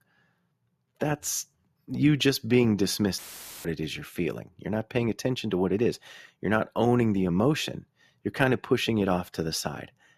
That's you just being dismissive what it is you're feeling. You're not paying attention to what it is. You're not owning the emotion. You're kind of pushing it off to the side,